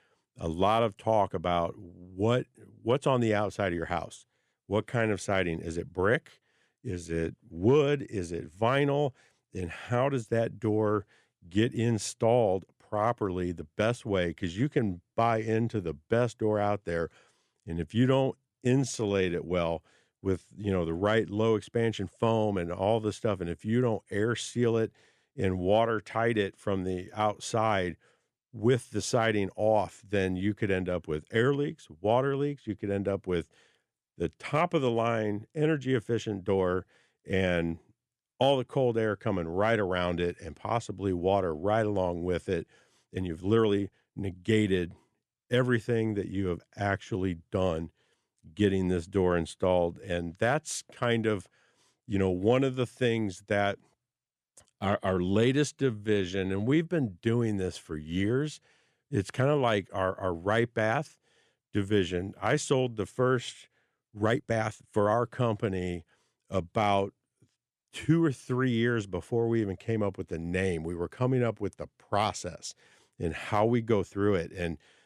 a lot of talk about what what's on the outside of your house. What kind of siding is it? Brick? Is it wood? Is it vinyl? And how does that door get installed properly? The best way because you can buy into the best door out there, and if you don't insulate it well with you know the right low expansion foam and all this stuff, and if you don't air seal it and water tight it from the outside with the siding off then you could end up with air leaks water leaks you could end up with the top of the line energy efficient door and all the cold air coming right around it and possibly water right along with it and you've literally negated everything that you have actually done getting this door installed and that's kind of you know one of the things that our, our latest division, and we've been doing this for years. It's kind of like our, our right bath division. I sold the first right bath for our company about two or three years before we even came up with the name. We were coming up with the process and how we go through it. And,